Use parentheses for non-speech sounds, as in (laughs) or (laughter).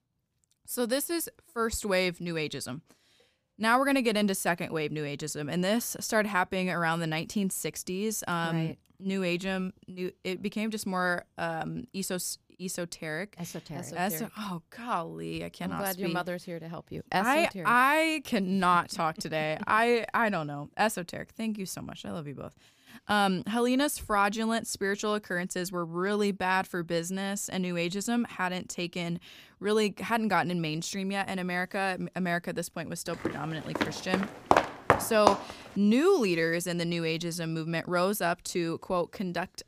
So this is first wave New Ageism. Now we're going to get into second wave New Ageism. And this started happening around the 1960s. Um, right. New Age, new, it became just more um, esos, esoteric. Esoteric. esoteric. Es- oh, golly, I cannot speak. I'm glad speak. your mother's here to help you. Esoteric. I, I cannot talk today. (laughs) I, I don't know. Esoteric. Thank you so much. I love you both. Um, helena's fraudulent spiritual occurrences were really bad for business and new ageism hadn't taken really hadn't gotten in mainstream yet in america M- america at this point was still predominantly christian so new leaders in the new ageism movement rose up to quote conduct